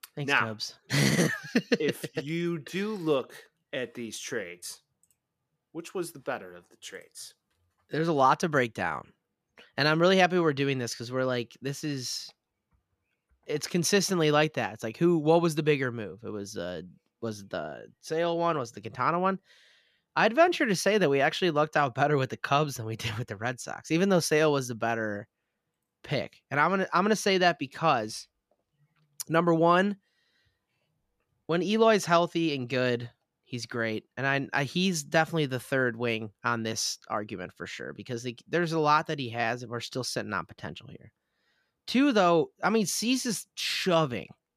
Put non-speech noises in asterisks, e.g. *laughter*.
thanks now, cubs *laughs* if you do look at these trades which was the better of the trades there's a lot to break down and i'm really happy we're doing this because we're like this is it's consistently like that it's like who what was the bigger move it was uh was the sale one was it the katana one i'd venture to say that we actually lucked out better with the cubs than we did with the red sox even though sale was the better pick and i'm gonna i'm gonna say that because Number one, when Eloy's healthy and good, he's great. And I, I he's definitely the third wing on this argument for sure. Because they, there's a lot that he has, and we're still sitting on potential here. Two though, I mean, Cease is shoving.